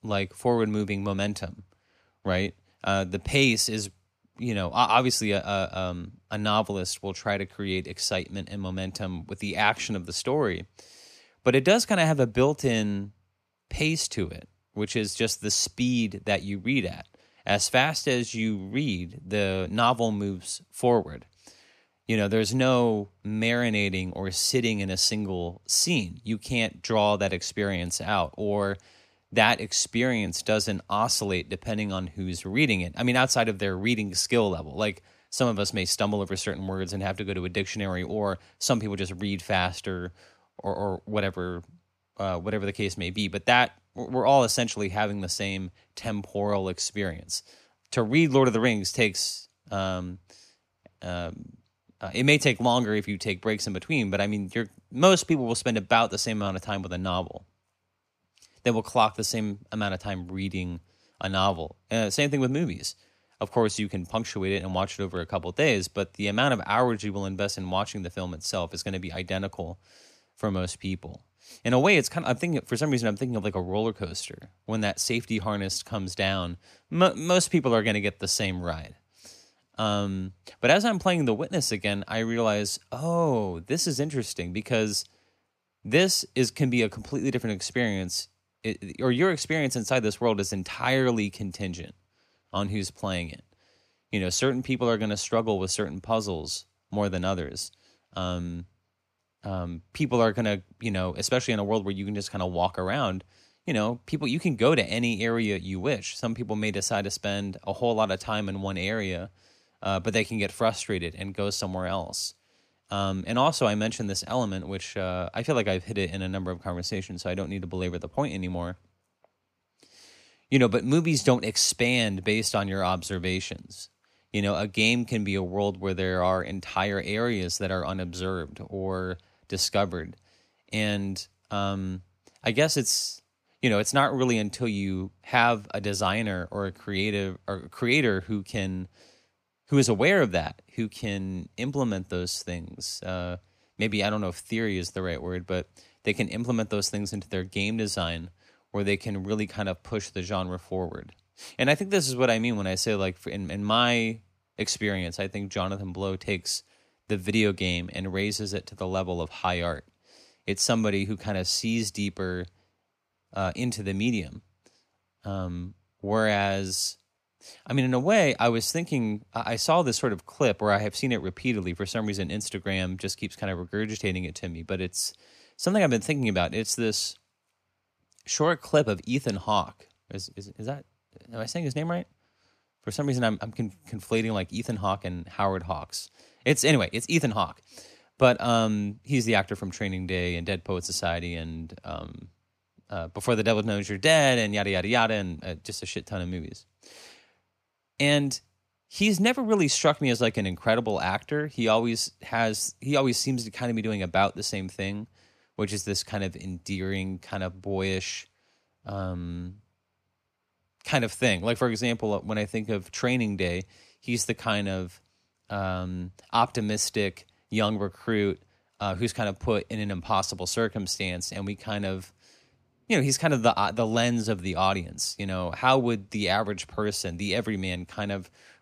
like, forward moving momentum, right? Uh, the pace is, you know, obviously a, a, um, a novelist will try to create excitement and momentum with the action of the story. But it does kind of have a built in pace to it, which is just the speed that you read at. As fast as you read, the novel moves forward you know there's no marinating or sitting in a single scene you can't draw that experience out or that experience doesn't oscillate depending on who's reading it i mean outside of their reading skill level like some of us may stumble over certain words and have to go to a dictionary or some people just read faster or, or whatever uh, whatever the case may be but that we're all essentially having the same temporal experience to read lord of the rings takes um, um uh, it may take longer if you take breaks in between, but I mean, you're, most people will spend about the same amount of time with a novel. They will clock the same amount of time reading a novel. Uh, same thing with movies. Of course, you can punctuate it and watch it over a couple of days, but the amount of hours you will invest in watching the film itself is going to be identical for most people. In a way, it's kind of. I'm thinking for some reason, I'm thinking of like a roller coaster. When that safety harness comes down, m- most people are going to get the same ride. Um, but as I'm playing the witness again, I realize, oh, this is interesting because this is can be a completely different experience, it, or your experience inside this world is entirely contingent on who's playing it. You know, certain people are going to struggle with certain puzzles more than others. Um, um, people are going to, you know, especially in a world where you can just kind of walk around. You know, people you can go to any area you wish. Some people may decide to spend a whole lot of time in one area. Uh, but they can get frustrated and go somewhere else um, and also i mentioned this element which uh, i feel like i've hit it in a number of conversations so i don't need to belabor the point anymore you know but movies don't expand based on your observations you know a game can be a world where there are entire areas that are unobserved or discovered and um i guess it's you know it's not really until you have a designer or a creative or a creator who can who is aware of that? Who can implement those things? Uh, maybe I don't know if "theory" is the right word, but they can implement those things into their game design, where they can really kind of push the genre forward. And I think this is what I mean when I say, like, for, in in my experience, I think Jonathan Blow takes the video game and raises it to the level of high art. It's somebody who kind of sees deeper uh, into the medium, um, whereas. I mean, in a way, I was thinking, I saw this sort of clip where I have seen it repeatedly. For some reason, Instagram just keeps kind of regurgitating it to me, but it's something I've been thinking about. It's this short clip of Ethan Hawke. Is, is is that, am I saying his name right? For some reason, I'm, I'm conflating like Ethan Hawke and Howard Hawkes. It's, anyway, it's Ethan Hawke. But um, he's the actor from Training Day and Dead Poets Society and um, uh, Before the Devil Knows You're Dead and yada, yada, yada, and uh, just a shit ton of movies. And he's never really struck me as like an incredible actor. He always has, he always seems to kind of be doing about the same thing, which is this kind of endearing, kind of boyish um, kind of thing. Like, for example, when I think of training day, he's the kind of um, optimistic young recruit uh, who's kind of put in an impossible circumstance. And we kind of, you know, he's kind of the the lens of the audience. You know, how would the average person, the everyman, kind of